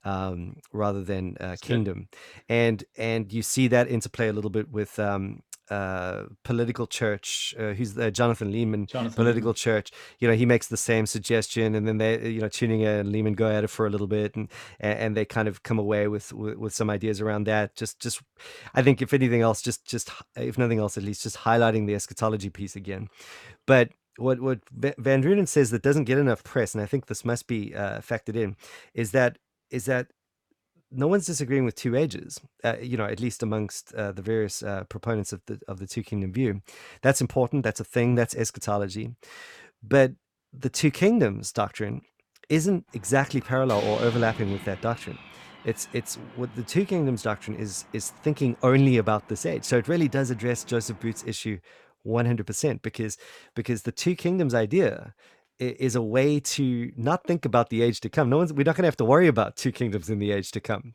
um, rather than uh, kingdom good. and and you see that interplay a little bit with with um, uh political church uh, who's the uh, Jonathan Lehman Jonathan political Lehman. church you know he makes the same suggestion and then they you know tuning a Lehman go at it for a little bit and and they kind of come away with, with with some ideas around that just just I think if anything else just just if nothing else at least just highlighting the eschatology piece again but what what van Ruden says that doesn't get enough press and I think this must be uh, factored in is that is that no one's disagreeing with two ages, uh, you know. At least amongst uh, the various uh, proponents of the of the two kingdom view, that's important. That's a thing. That's eschatology. But the two kingdoms doctrine isn't exactly parallel or overlapping with that doctrine. It's it's what the two kingdoms doctrine is is thinking only about this age. So it really does address Joseph Boot's issue one hundred percent because because the two kingdoms idea is a way to not think about the age to come. No one's, we're not going to have to worry about two kingdoms in the age to come.